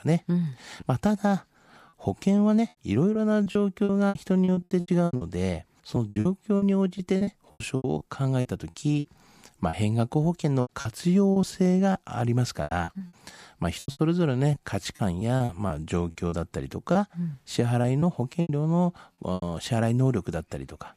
ね。うん、まあただ、保険はね、いろいろな状況が人によって違うので、その状況に応じてね、保証を考えたとき、まあ、変額保険の活用性がありますから、うん、まあ、人それぞれね、価値観や、ま、状況だったりとか、うん、支払いの保険料の、うん、支払い能力だったりとか